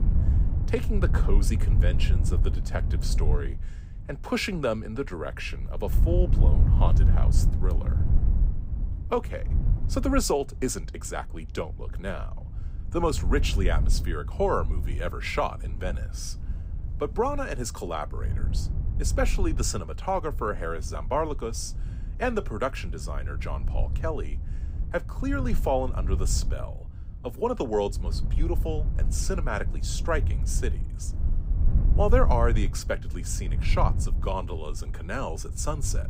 taking the cozy conventions of the detective story and pushing them in the direction of a full-blown haunted house thriller okay so the result isn't exactly don't look now the most richly atmospheric horror movie ever shot in venice but brana and his collaborators especially the cinematographer harris zambalachus and the production designer john paul kelly have clearly fallen under the spell of one of the world's most beautiful and cinematically striking cities while there are the expectedly scenic shots of gondolas and canals at